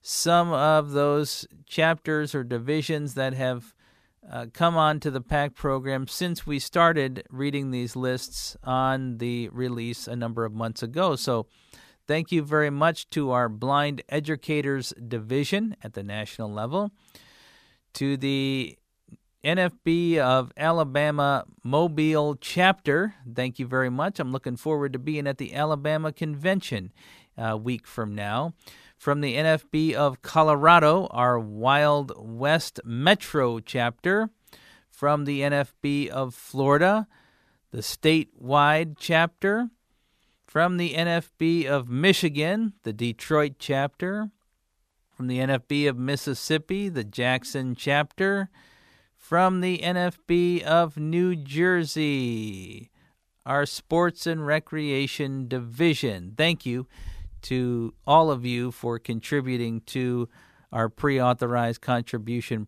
some of those chapters or divisions that have uh, come on to the PAC program since we started reading these lists on the release a number of months ago. So, thank you very much to our Blind Educators Division at the national level, to the NFB of Alabama Mobile Chapter. Thank you very much. I'm looking forward to being at the Alabama Convention a week from now. From the NFB of Colorado, our Wild West Metro Chapter. From the NFB of Florida, the Statewide Chapter. From the NFB of Michigan, the Detroit Chapter. From the NFB of Mississippi, the Jackson Chapter. From the NFB of New Jersey, our sports and recreation division. Thank you to all of you for contributing to our pre authorized contribution